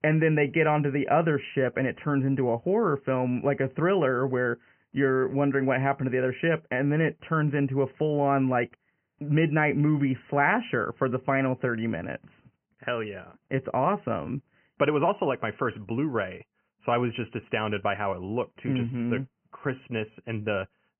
And then they get onto the other ship and it turns into a horror film, like a thriller where you're wondering what happened to the other ship. And then it turns into a full on, like, midnight movie slasher for the final 30 minutes. Hell yeah. It's awesome. But it was also like my first Blu ray. So I was just astounded by how it looked to mm-hmm. just the crispness and the